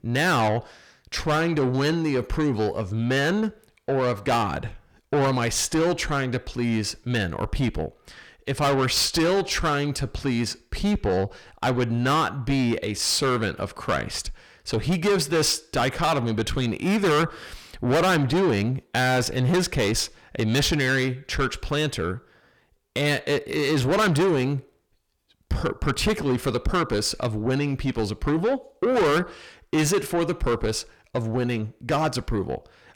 now trying to win the approval of men or of god or am i still trying to please men or people if I were still trying to please people, I would not be a servant of Christ. So he gives this dichotomy between either what I'm doing, as in his case, a missionary church planter, and is what I'm doing particularly for the purpose of winning people's approval, or is it for the purpose of winning God's approval?